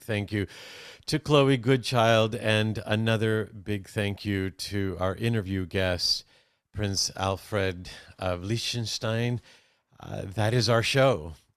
thank you to chloe goodchild and another big thank you to our interview guest prince alfred of liechtenstein uh, that is our show